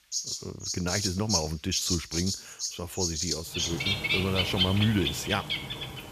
geneigt ist, nochmal auf den Tisch zu springen, um es mal vorsichtig auszudrücken, dass man da schon mal müde ist. Ja.